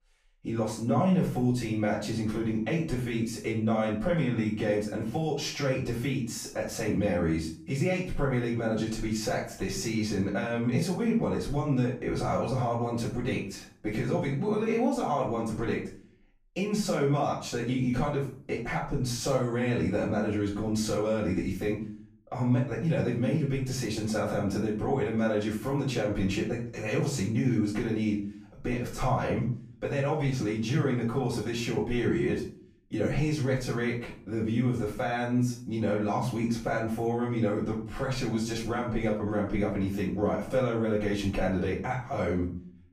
He lost nine of fourteen matches, including eight defeats in nine Premier League games and four straight defeats at St Mary's. He's the eighth Premier League manager to be sacked this season. Um, it's a weird one. It's one that it was. It was a hard one to predict because obviously, well, it was a hard one to predict. In so much that you, you kind of it happens so rarely that a manager has gone so early that you think, oh, you know, they've made a big decision, in Southampton. They brought in a manager from the Championship. They, they obviously knew he was going to need a bit of time. But then, obviously, during the course of this short period, you know, his rhetoric, the view of the fans, you know, last week's fan forum, you know, the pressure was just ramping up and ramping up. And you think, right, a fellow relegation candidate at home,